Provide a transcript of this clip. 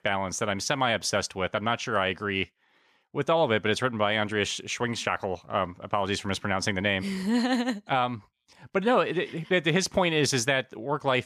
Balance" that I'm semi obsessed with. I'm not sure I agree with all of it, but it's written by Andreas Um Apologies for mispronouncing the name. um, but no, it, it, it, his point is is that